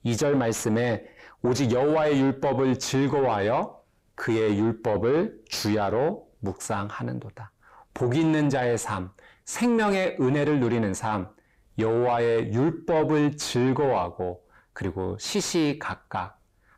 2절 말씀에 오직 여호와의 율법을 즐거워하여 그의 율법을 주야로 묵상하는 도다. 복 있는 자의 삶, 생명의 은혜를 누리는 삶, 여호와의 율법을 즐거워하고, 그리고 시시각각